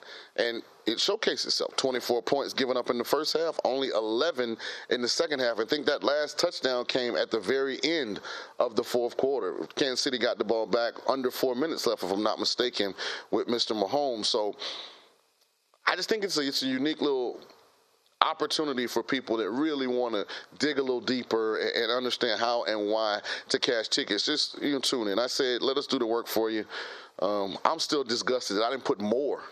and. It showcased itself. Twenty-four points given up in the first half, only eleven in the second half. I think that last touchdown came at the very end of the fourth quarter. Kansas City got the ball back under four minutes left, if I'm not mistaken, with Mr. Mahomes. So I just think it's a it's a unique little opportunity for people that really want to dig a little deeper and, and understand how and why to cash tickets. Just you know, tune in. I said, let us do the work for you. Um, I'm still disgusted that I didn't put more.